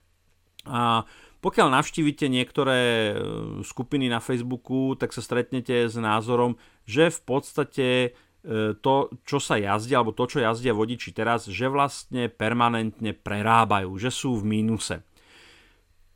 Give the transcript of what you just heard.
A pokiaľ navštívite niektoré skupiny na Facebooku, tak sa stretnete s názorom, že v podstate to, čo sa jazdia, alebo to, čo jazdia vodiči teraz, že vlastne permanentne prerábajú, že sú v mínuse.